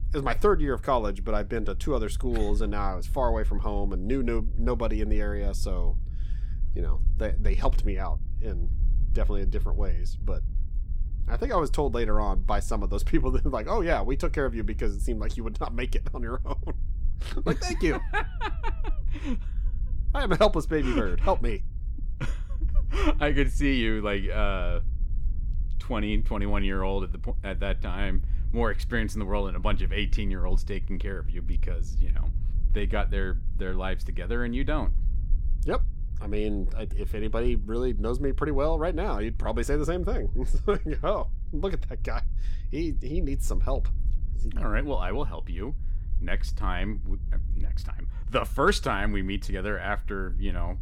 was my third year of college, but I've been to two other schools and now I was far away from home and knew no, nobody in the area. So, you know, they they helped me out in definitely in different ways. But I think I was told later on by some of those people that like, oh yeah, we took care of you because it seemed like you would not make it on your own. like, thank you. I am a helpless baby bird. Help me. I could see you like uh, 20, 21 year old at the po- at that time, more experience in the world than a bunch of eighteen year olds taking care of you because you know they got their their lives together and you don't. Yep, I mean I, if anybody really knows me pretty well right now, you'd probably say the same thing. oh, look at that guy, he he needs some help. He- All right, well I will help you. Next time, next time, the first time we meet together after you know